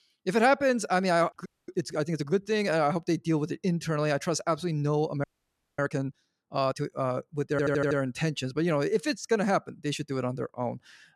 if it happens, I mean, I it's I think it's a good thing, and I hope they deal with it internally. I trust absolutely no American. Uh, to uh, With their intentions, but you know if it 's going to happen, they should do it on their own